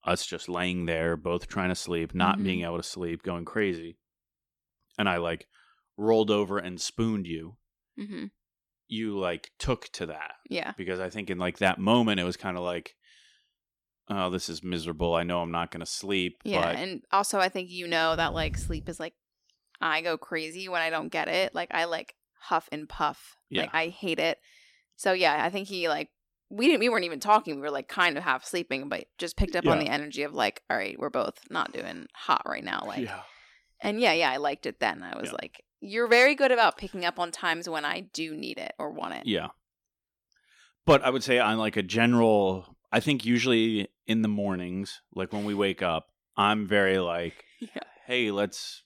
us just laying there, both trying to sleep, not mm-hmm. being able to sleep, going crazy. And I like rolled over and spooned you. Mm-hmm. You like took to that. Yeah. Because I think in like that moment, it was kind of like, oh, this is miserable. I know I'm not going to sleep. Yeah. But- and also, I think you know that like sleep is like, I go crazy when I don't get it, like I like huff and puff, yeah. like I hate it, so yeah, I think he like we didn't we weren't even talking, we were like kind of half sleeping, but just picked up yeah. on the energy of like, all right, we're both not doing hot right now, like yeah, and yeah, yeah, I liked it then, I was yeah. like, you're very good about picking up on times when I do need it or want it, yeah, but I would say I'm like a general I think usually in the mornings, like when we wake up, I'm very like, yeah. hey, let's